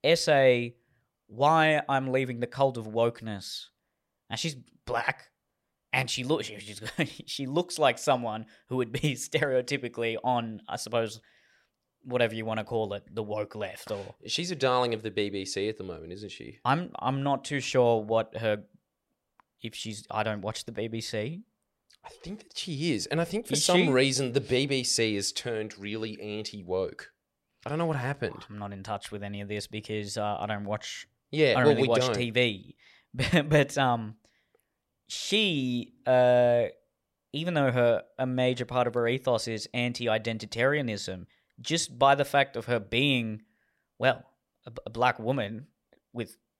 essay, "Why I'm Leaving the Cult of Wokeness." And she's black. And she looks. She looks like someone who would be stereotypically on, I suppose, whatever you want to call it, the woke left. Or she's a darling of the BBC at the moment, isn't she? I'm. I'm not too sure what her. If she's, I don't watch the BBC. I think that she is, and I think for is some she, reason the BBC has turned really anti woke. I don't know what happened. I'm not in touch with any of this because uh, I don't watch. Yeah, I do well, really watch don't. TV. But, but um she uh even though her a major part of her ethos is anti-identitarianism just by the fact of her being well a, b- a black woman with